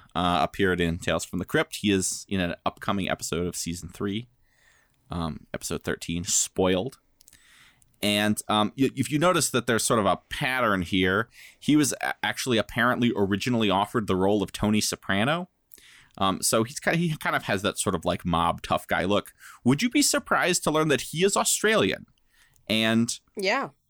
uh, appeared in tales from the crypt he is in an upcoming episode of season three um, episode 13 spoiled and um, if you notice that there's sort of a pattern here, he was actually apparently originally offered the role of Tony Soprano. Um, so he's kind of he kind of has that sort of like mob tough guy. Look, would you be surprised to learn that he is Australian and yeah.